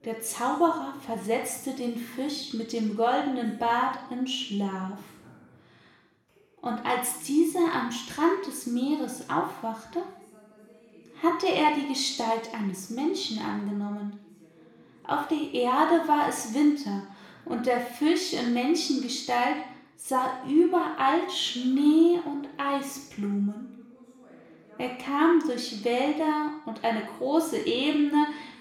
Der Zauberer versetzte den Fisch mit dem goldenen Bart in Schlaf, und als dieser am Strand des Meeres aufwachte, hatte er die Gestalt eines Menschen angenommen? Auf der Erde war es Winter, und der Fisch in Menschengestalt sah überall Schnee und Eisblumen. Er kam durch Wälder und eine große Ebene,